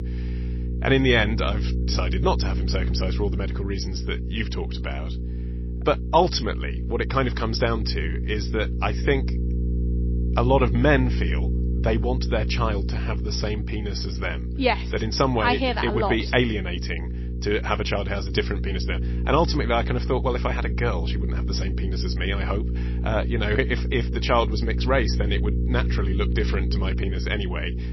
And in the end, I've decided not to have him circumcised for all the medical reasons that you've talked about. But ultimately, what it kind of comes down to is that I think a lot of men feel. They want their child to have the same penis as them. Yes, that in some way it would be alienating to have a child who has a different penis than. Them. And ultimately, I kind of thought, well, if I had a girl, she wouldn't have the same penis as me. I hope, uh, you know, if if the child was mixed race, then it would naturally look different to my penis anyway.